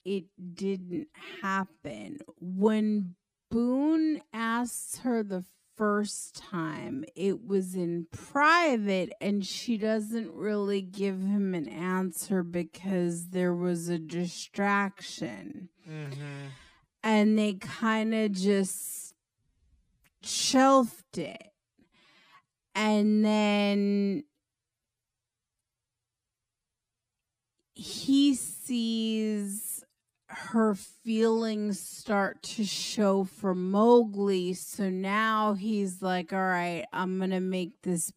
it didn't happen. When Boone asks her the first time, it was in private, and she doesn't really give him an answer because there was a distraction. Mm-hmm. And they kind of just shelved it. And then he sees her feelings start to show for mowgli so now he's like all right i'm going to make this